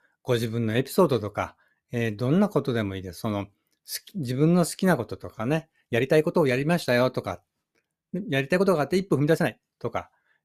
、ご自分のエピソードとか、えー、どんなことでもいいです。その自分の好きなこととかね、やりたいことをやりましたよとか、やりたいことがあって一歩踏み出せないとか